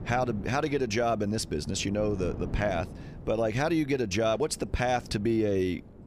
how to how to get a job in this business you know the the path but like how do you get a job what's the path to be a